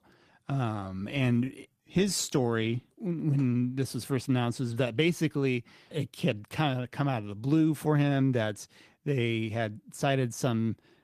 Um, and his story when this was first announced was that basically it had kind of come out of the blue for him that they had cited some